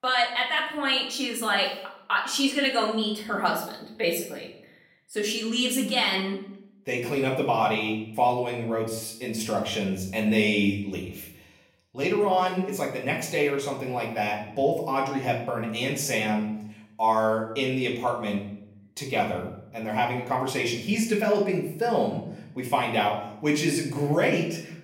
But at that point, she's like, she's going to go meet her husband, basically. So she leaves again they clean up the body following roth's instructions and they leave later on it's like the next day or something like that both audrey hepburn and sam are in the apartment together and they're having a conversation he's developing film we find out which is great